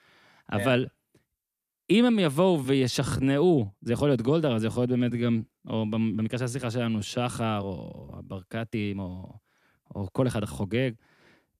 אבל אם הם יבואו וישכנעו, זה יכול להיות גולדהר, זה יכול להיות באמת גם, או במקרה של השיחה שלנו, שחר, או הברקתים, או, או כל אחד החוגג,